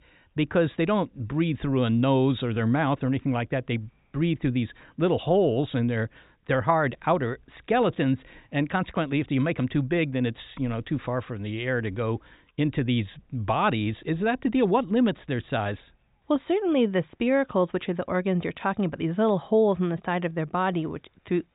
because they don't breathe through a nose or their mouth or anything like that. They breathe through these little holes in their, their hard outer skeletons. And consequently, if you make them too big, then it's you know, too far from the air to go into these bodies. Is that the deal? What limits their size? Well, certainly the spiracles, which are the organs you're talking about, these little holes on the side of their body, which through